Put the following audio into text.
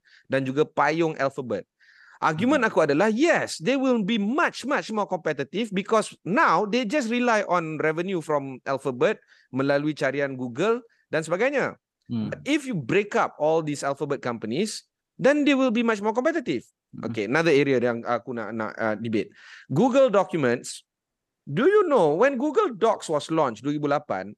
dan juga payung alfabet. Argument hmm. aku adalah yes, they will be much much more competitive because now they just rely on revenue from Alphabet melalui carian Google dan sebagainya. Hmm. If you break up all these Alphabet companies, then they will be much more competitive. Okay another area yang aku nak nak uh, debate. Google Documents do you know when Google Docs was launched